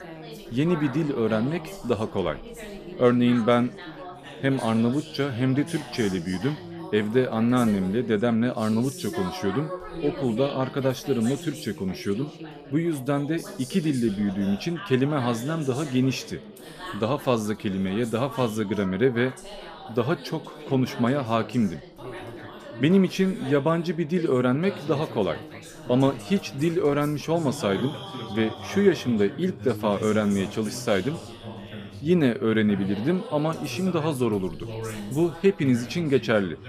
yeni bir dil öğrenmek daha kolay. Örneğin ben hem Arnavutça hem de Türkçe ile büyüdüm. Evde anneannemle dedemle Arnavutça konuşuyordum. Okulda arkadaşlarımla Türkçe konuşuyordum. Bu yüzden de iki dille büyüdüğüm için kelime haznem daha genişti. Daha fazla kelimeye, daha fazla gramere ve daha çok konuşmaya hakimdim. Benim için yabancı bir dil öğrenmek daha kolay. Ama hiç dil öğrenmiş olmasaydım ve şu yaşımda ilk defa öğrenmeye çalışsaydım yine öğrenebilirdim ama işim daha zor olurdu. Bu hepiniz için geçerli.